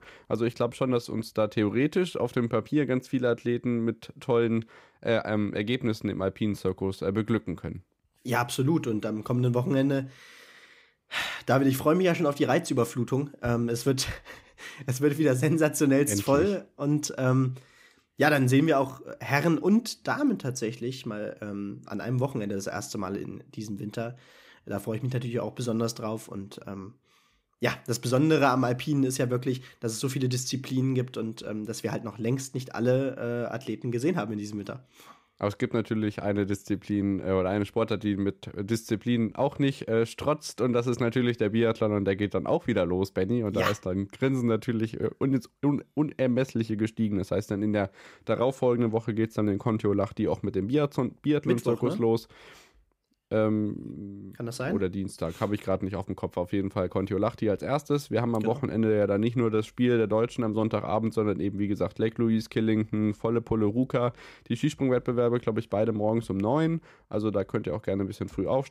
Also ich glaube schon, dass uns da theoretisch auf dem Papier ganz viele Athleten mit tollen äh, ähm, Ergebnissen im Alpinen-Zirkus äh, beglücken können. Ja, absolut. Und am kommenden Wochenende, David, ich freue mich ja schon auf die Reizüberflutung. Ähm, es wird, es wird wieder sensationellst Endlich. voll. Und ähm ja, dann sehen wir auch Herren und Damen tatsächlich, mal ähm, an einem Wochenende das erste Mal in diesem Winter. Da freue ich mich natürlich auch besonders drauf. Und ähm, ja, das Besondere am Alpinen ist ja wirklich, dass es so viele Disziplinen gibt und ähm, dass wir halt noch längst nicht alle äh, Athleten gesehen haben in diesem Winter. Aber es gibt natürlich eine Disziplin oder einen Sportler, die mit Disziplin auch nicht äh, strotzt. Und das ist natürlich der Biathlon. Und der geht dann auch wieder los, Benny. Und ja. da ist dann Grinsen natürlich äh, un, un, unermessliche gestiegen. Das heißt, dann in der darauffolgenden Woche geht es dann den Contiolach, die auch mit dem Biathlon-Zirkus ne? los. Ähm, Kann das sein? Oder Dienstag. Habe ich gerade nicht auf dem Kopf. Auf jeden Fall Conteo Lachti als erstes. Wir haben am genau. Wochenende ja dann nicht nur das Spiel der Deutschen am Sonntagabend, sondern eben wie gesagt Lake Louise, Killington, volle Pulle, Ruka. Die Skisprungwettbewerbe glaube ich beide morgens um neun. Also da könnt ihr auch gerne ein bisschen früh